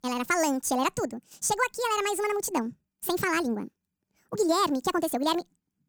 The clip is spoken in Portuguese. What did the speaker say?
ela era falante, ela era tudo. Chegou aqui, ela era mais uma na multidão, sem falar a língua. O Guilherme, o que aconteceu? O Guilherme